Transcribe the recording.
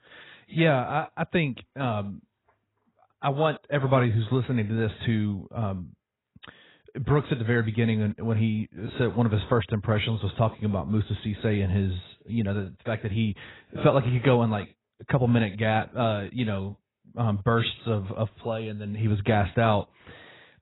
yeah, I, I think um, I want everybody who's listening to this to. Um, Brooks, at the very beginning, when, when he said one of his first impressions was talking about Musa Cisse and his, you know, the, the fact that he felt like he could go in like a couple minute gap, uh, you know, um, bursts of, of play and then he was gassed out.